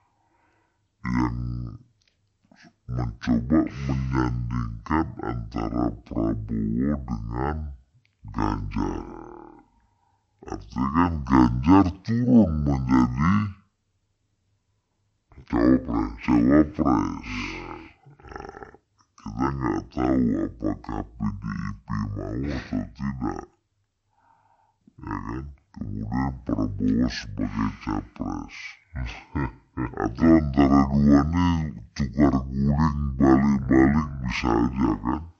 yang mencoba menyandingkan antara Prabowo dengan Ganjar. Ya. Artinya kan Ganjar turun menjadi cawapres. Cawapres, ya. nah, kita nggak tahu apakah PDIP mau atau tidak. Ya kan. Kemudian Prabowo sebagai capres, atau antara dua ini tukar guling balik-balik hmm. bisa aja kan?